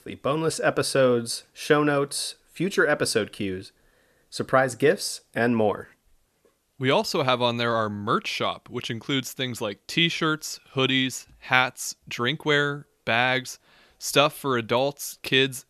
boneless episodes, show notes, future episode cues, surprise gifts, and more. We also have on there our merch shop, which includes things like t shirts, hoodies, hats, drinkware, bags, stuff for adults, kids,